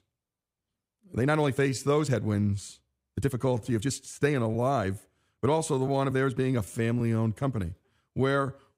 they not only face those headwinds, the difficulty of just staying alive, but also the one of theirs being a family owned company, where